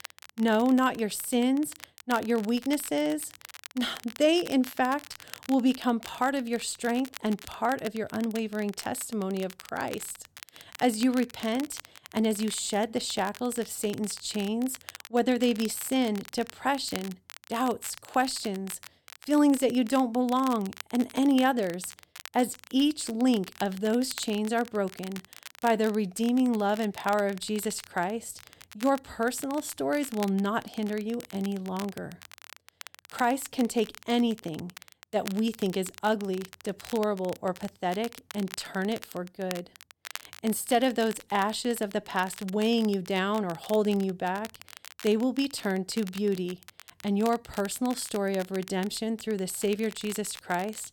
No, not your sins, not your weaknesses. Now, they, in fact, will become part of your strength and part of your unwavering testimony of Christ. As you repent and as you shed the shackles of Satan's chains, whether they be sin, depression, doubts, questions, feelings that you don't belong, and any others, as each link of those chains are broken by the redeeming love and power of Jesus Christ, your personal stories will not hinder you any longer. Christ can take anything that we think is ugly, deplorable, or pathetic and turn it for good. Instead of those ashes of the past weighing you down or holding you back, they will be turned to beauty. And your personal story of redemption through the Savior Jesus Christ